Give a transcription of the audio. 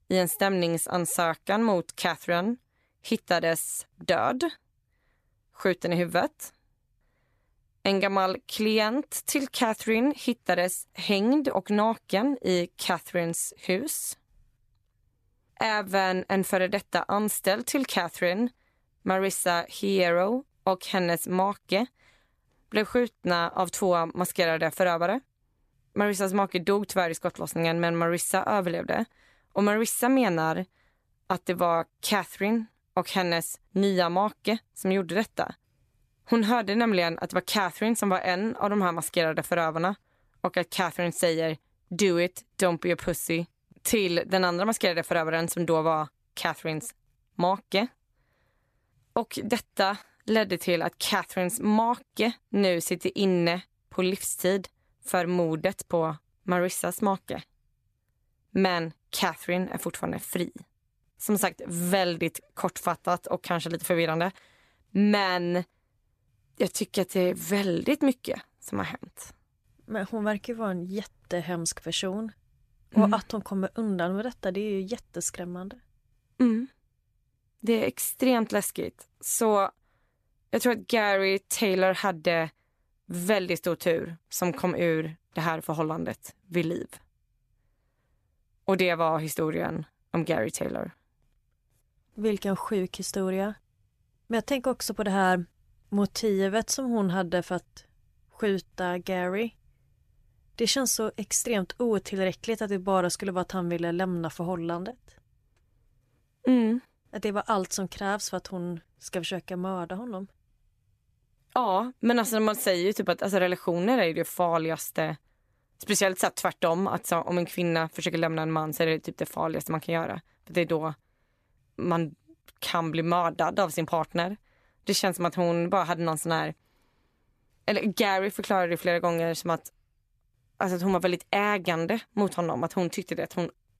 i en stämningsansökan mot Catherine- hittades död, skjuten i huvudet. En gammal klient till Catherine- hittades hängd och naken i Catherines hus. Även en före detta anställd till Catherine- Marissa Hero och hennes make blev skjutna av två maskerade förövare. Marissas make dog tyvärr i skottlossningen, men Marissa överlevde. Och Marissa menar att det var Catherine och hennes nya make som gjorde detta. Hon hörde nämligen att det var Catherine som var en av de här maskerade förövarna och att Catherine säger “do it, don't be a pussy” till den andra maskerade förövaren som då var Catherines make. Och Detta ledde till att Catherines make nu sitter inne på livstid för mordet på Marissas make. Men Catherine är fortfarande fri. Som sagt, väldigt kortfattat och kanske lite förvirrande. Men jag tycker att det är väldigt mycket som har hänt. Men Hon verkar ju vara en jättehemsk person. Och mm. att hon kommer undan med detta, det är ju jätteskrämmande. Mm. Det är extremt läskigt. Så jag tror att Gary Taylor hade väldigt stor tur som kom ur det här förhållandet vid liv. Och Det var historien om Gary Taylor. Vilken sjuk historia. Men jag tänker också på det här motivet som hon hade för att skjuta Gary. Det känns så extremt otillräckligt att det bara skulle vara att han ville lämna förhållandet. Mm. Att Det var allt som krävs för att hon ska försöka mörda honom. Ja, men alltså när man säger ju typ att alltså relationer är det farligaste Speciellt så här, tvärtom, att så om en kvinna försöker lämna en man så är det typ det farligaste man kan göra. Det är då man kan bli mördad av sin partner. Det känns som att hon bara hade någon sån här... Eller Gary förklarade det flera gånger som att, alltså att hon var väldigt ägande mot honom. Att hon tyckte det, att hon